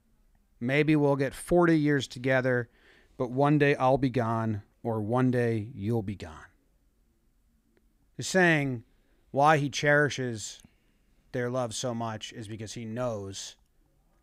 Maybe we'll get forty years together. But one day I'll be gone, or one day you'll be gone. He's saying why he cherishes their love so much is because he knows